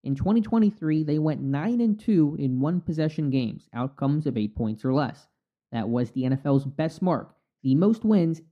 In 2023, they went 9 and 2 in one possession games, outcomes of 8 points or less. That was the NFL's best mark the most wins